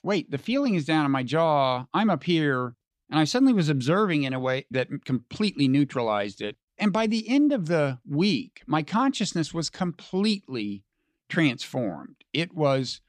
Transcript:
wait, the feeling is down in my jaw. I'm up here. And I suddenly was observing in a way that completely neutralized it. And by the end of the week, my consciousness was completely transformed. It was